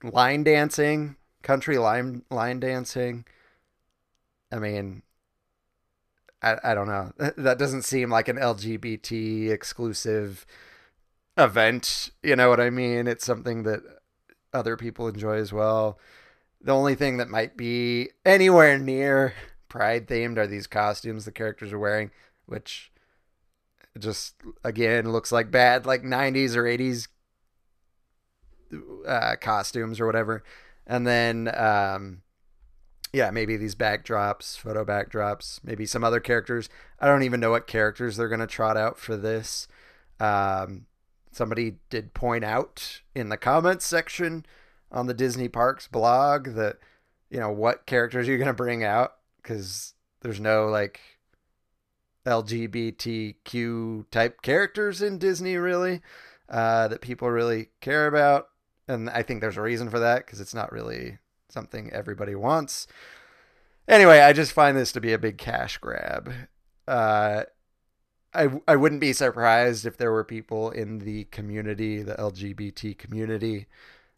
line dancing country line line dancing i mean I, I don't know that doesn't seem like an lgbt exclusive event you know what i mean it's something that other people enjoy as well the only thing that might be anywhere near pride themed are these costumes the characters are wearing, which just, again, looks like bad, like 90s or 80s uh, costumes or whatever. And then, um, yeah, maybe these backdrops, photo backdrops, maybe some other characters. I don't even know what characters they're going to trot out for this. Um, somebody did point out in the comments section. On the Disney Parks blog, that you know what characters you're gonna bring out because there's no like LGBTQ type characters in Disney, really, uh, that people really care about. And I think there's a reason for that because it's not really something everybody wants. Anyway, I just find this to be a big cash grab. Uh, I, I wouldn't be surprised if there were people in the community, the LGBT community